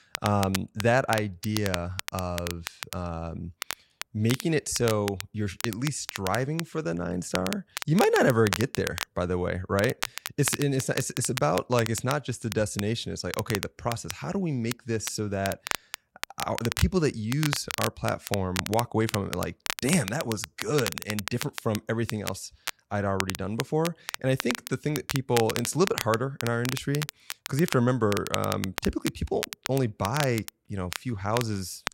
um that idea of um making it so you're at least striving for the nine star you might not ever get there by the way right it's it's, it's it's about like it's not just the destination it's like okay the process how do we make this so that our, the people that use our platform walk away from it like damn that was good and different from everything else I'd already done before and I think the thing that people and it's a little bit harder in our industry because you have to remember um, typically people only buy, you know, a few houses